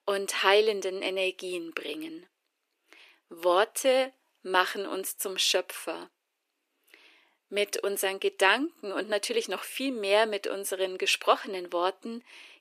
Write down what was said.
und heilenden Energien bringen. Worte machen uns zum Schöpfer. Mit unseren Gedanken und natürlich noch viel mehr mit unseren gesprochenen Worten